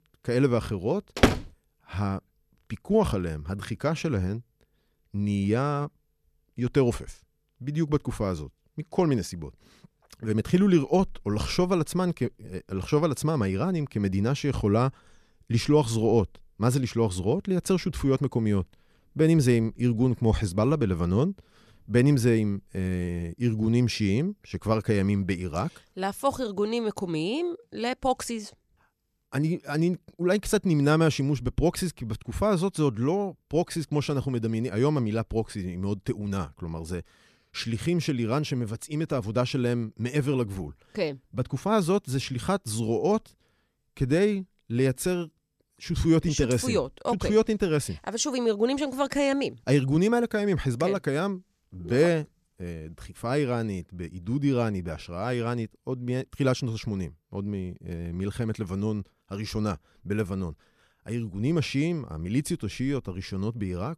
כאלה ואחרות, הפיקוח עליהן, הדחיקה שלהן, נהיה יותר עופף, בדיוק בתקופה הזאת, מכל מיני סיבות. והם התחילו לראות או לחשוב על עצמם, האיראנים, כמדינה שיכולה לשלוח זרועות. מה זה לשלוח זרועות? לייצר שותפויות מקומיות. בין אם זה עם ארגון כמו חזבאללה בלבנון, בין אם זה עם אה, ארגונים שיעים שכבר קיימים בעיראק. להפוך ארגונים מקומיים לפרוקסיס. אני, אני אולי קצת נמנע מהשימוש בפרוקסיס, כי בתקופה הזאת זה עוד לא פרוקסיס כמו שאנחנו מדמיינים. היום המילה פרוקסיס היא מאוד טעונה, כלומר זה... שליחים של איראן שמבצעים את העבודה שלהם מעבר לגבול. כן. Okay. בתקופה הזאת זה שליחת זרועות כדי לייצר שותפויות, שותפויות. אינטרסים. שותפויות, okay. אוקיי. שותפויות אינטרסים. אבל שוב, עם ארגונים שהם כבר קיימים. הארגונים האלה קיימים, okay. חזבאללה קיים wow. בדחיפה איראנית, בעידוד איראני, בהשראה איראנית, עוד מתחילת שנות ה-80, עוד ממלחמת לבנון הראשונה בלבנון. הארגונים השיעים, המיליציות השיעיות הראשונות